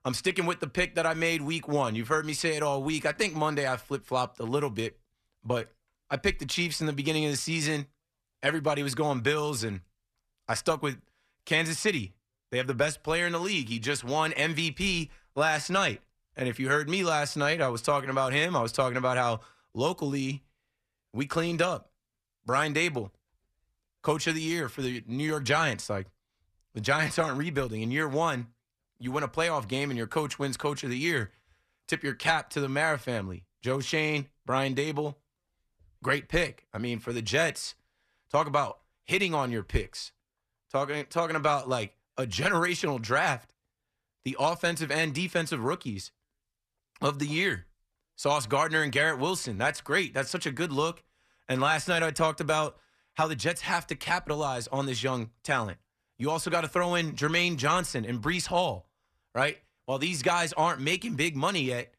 I'm sticking with the pick that I made week one. You've heard me say it all week. I think Monday I flip flopped a little bit, but I picked the Chiefs in the beginning of the season. Everybody was going Bills, and I stuck with Kansas City. They have the best player in the league. He just won MVP last night. And if you heard me last night, I was talking about him. I was talking about how locally we cleaned up Brian Dable. Coach of the year for the New York Giants. Like the Giants aren't rebuilding. In year one, you win a playoff game and your coach wins Coach of the Year. Tip your cap to the Mara family. Joe Shane, Brian Dable, great pick. I mean, for the Jets, talk about hitting on your picks. Talking talking about like a generational draft. The offensive and defensive rookies of the year. Sauce Gardner and Garrett Wilson. That's great. That's such a good look. And last night I talked about how the jets have to capitalize on this young talent you also got to throw in jermaine johnson and brees hall right while these guys aren't making big money yet